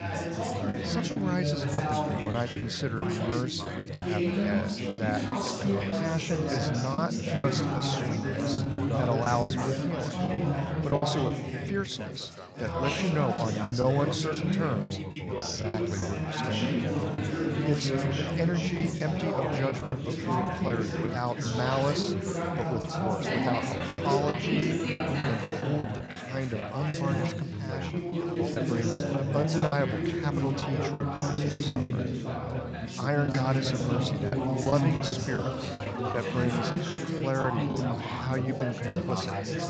Something rises up in me when I consider mercy to have an edge. That compassion is not just a sweetness that allows for healing, but also a fierceness that lets you know on no uncertain terms exactly where you stand. It's an energy empty of judgment, but full of clarity, without malice, but with force, without apology, and full of the kind of unvarnished compassion. That brings undeniable capital T truth to your suffering. The Iron Goddess of Mercy, that loving spirit that brings the clarity of how you've been complicit